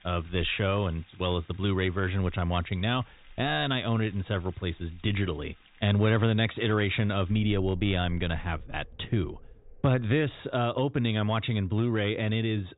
of this show, as well as the Blu ray version, which I'm watching now, and I own it in several places digitally. And whatever the next iteration of media will be, I'm going to have that too. But this uh, opening I'm watching in Blu ray and it is